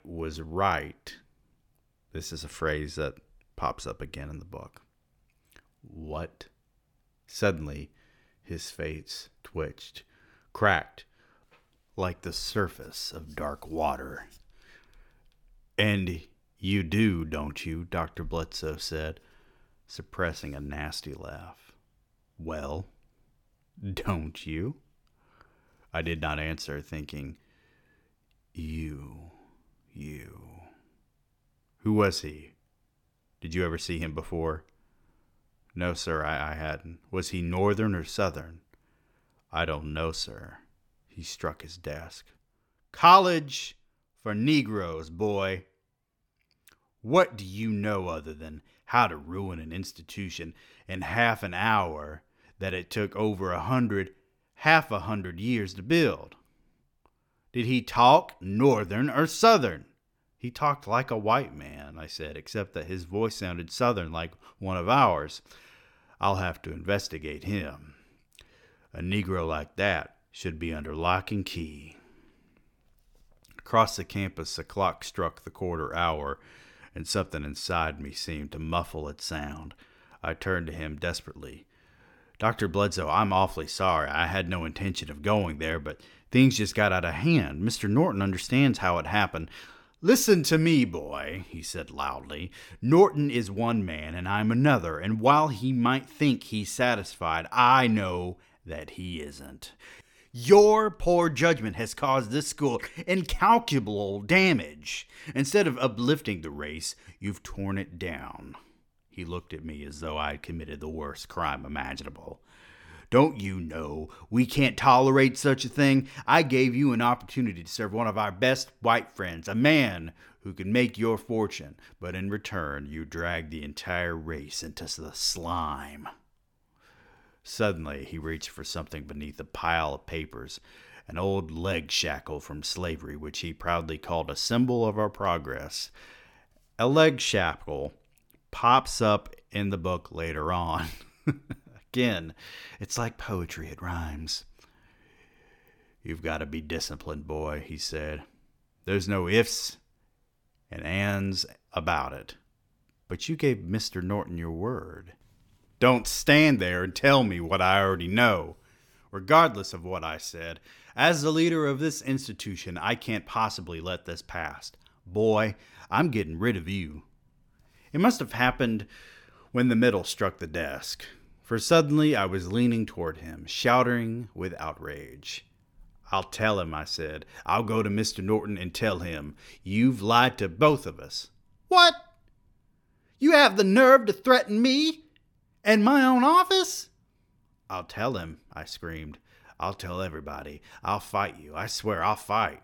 was right. This is a phrase that pops up again in the book. What? Suddenly, his face twitched, cracked like the surface of dark water. And you do, don't you? Dr. Bledsoe said. Suppressing a nasty laugh, Well, don't you? I did not answer, thinking, You, you. Who was he? Did you ever see him before? No, sir, I, I hadn't. Was he Northern or Southern? I don't know, sir. He struck his desk. College for Negroes, boy. What do you know other than? How to ruin an institution in half an hour that it took over a hundred, half a hundred years to build? Did he talk Northern or Southern? He talked like a white man, I said, except that his voice sounded Southern like one of ours. I'll have to investigate him. A Negro like that should be under lock and key. Across the campus a clock struck the quarter hour. And something inside me seemed to muffle its sound. I turned to him desperately. Dr. Bledsoe, I'm awfully sorry. I had no intention of going there, but things just got out of hand. Mr. Norton understands how it happened. Listen to me, boy, he said loudly. Norton is one man, and I'm another, and while he might think he's satisfied, I know that he isn't. Your poor judgment has caused this school incalculable damage. Instead of uplifting the race, you've torn it down. He looked at me as though I had committed the worst crime imaginable. Don't you know we can't tolerate such a thing? I gave you an opportunity to serve one of our best white friends, a man who can make your fortune. But in return, you dragged the entire race into the slime. Suddenly, he reached for something beneath a pile of papers, an old leg shackle from slavery, which he proudly called a symbol of our progress. A leg shackle pops up in the book later on. Again, it's like poetry, it rhymes. You've got to be disciplined, boy, he said. There's no ifs and ands about it. But you gave Mr. Norton your word. Don't stand there and tell me what I already know. Regardless of what I said, as the leader of this institution, I can't possibly let this pass. Boy, I'm getting rid of you. It must have happened when the middle struck the desk, for suddenly I was leaning toward him, shouting with outrage. I'll tell him, I said. I'll go to Mr. Norton and tell him. You've lied to both of us. What? You have the nerve to threaten me? In my own office? I'll tell him! I screamed. I'll tell everybody. I'll fight you! I swear! I'll fight.